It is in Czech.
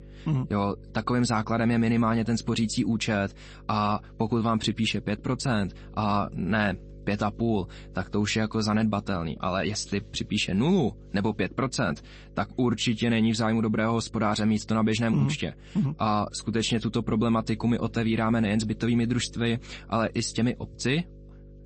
Mhm. Takovým základem je minimálně ten spořící účet, a pokud vám připíše 5% a ne pět a půl, tak to už je jako zanedbatelný. Ale jestli připíše nulu nebo pět tak určitě není v zájmu dobrého hospodáře mít to na běžném mm-hmm. účtě. A skutečně tuto problematiku my otevíráme nejen s bytovými družstvy, ale i s těmi